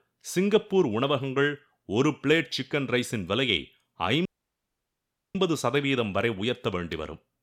Singapore உணவகங்கள் ஒரு plate chicken ரைஸின் விலையை ஐம்பது சதவீதம் வரை உயர்த்த வேண்டி வரும்